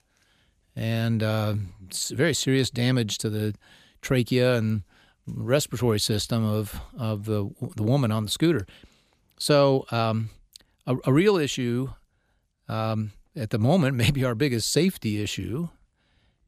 And uh, very serious damage to the trachea and respiratory system of, of the the woman on the scooter. So, um, a, a real issue um, at the moment, maybe our biggest safety issue.